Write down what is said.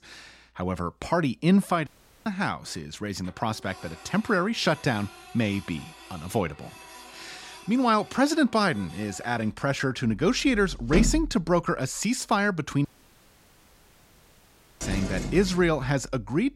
However, party infighting the House is raising the prospect that a temporary shutdown may be unavoidable. Meanwhile, President Biden is adding pressure to negotiators racing to broker a ceasefire between saying that Israel has agreed